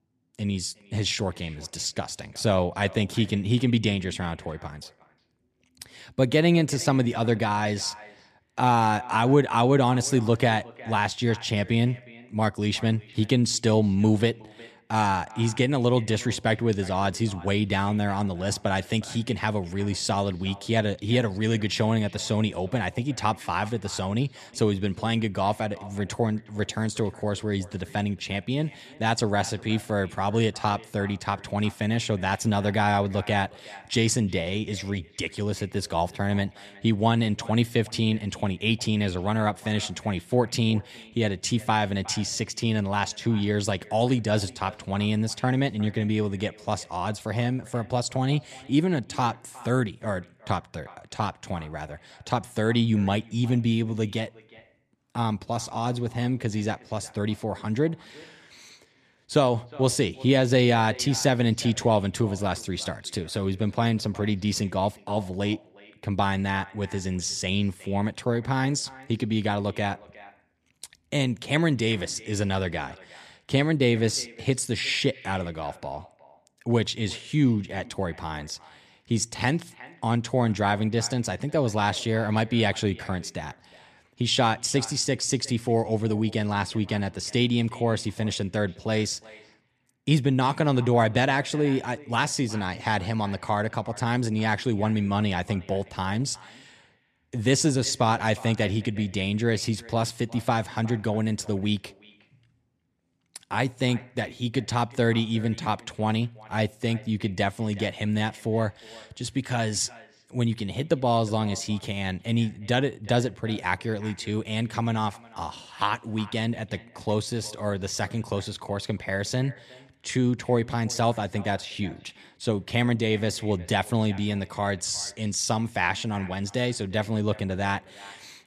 and he's his short game is disgusting. So I think he can he can be dangerous around Tory Pines. But getting into some of the other guys. Uh, i would I would honestly look at last year's champion, Mark Leishman. He can still move it. Uh, he's getting a little disrespect with his odds. He's way down there on the list, but I think he can have a really solid week. He had a he had a really good showing at the Sony Open. I think he top five at the Sony, so he's been playing good golf at returns returns to a course where he's the defending champion. That's a recipe for probably a top thirty, top twenty finish. So that's another guy I would look at. Jason Day is ridiculous at this golf tournament. He won in 2015 and 2018 as a runner up finish in 2014. He had a T five and a T sixteen in the last two years. Like all he does is top. Twenty in this tournament, and you're going to be able to get plus odds for him for a plus twenty. Even a top thirty or top 30, top twenty rather, top thirty, you might even be able to get um, plus odds with him because he's at plus thirty four hundred. So we'll see. He has a uh, T seven and T twelve in two of his last three starts too. So he's been playing some pretty decent golf of late. Combine that with his insane form at Torrey Pines, he could be got to look at. And Cameron Davis is another guy. Cameron Davis hits the shit out of the golf ball, which is huge at Torrey Pines. He's 10th on tour in driving distance. I think that was last year. Or it might be actually current stat. He shot 66 64 over the weekend last weekend at the stadium course. He finished in third place. He's been knocking on the door. I bet actually I, last season I had him on the card a couple of times and he actually won me money, I think, both times. This is a spot I think that he could be dangerous. He's plus 5,500 going into the week. I think that he could top thirty, even top twenty. I think you could definitely get him that for, just because when you can hit the ball as long as he can, and he does it does it pretty accurately too. And coming off a hot weekend at the closest or the second closest course comparison to Tory Pine South, I think that's huge. So Cameron Davis will definitely be in the cards in some fashion on Wednesday. So definitely look into that.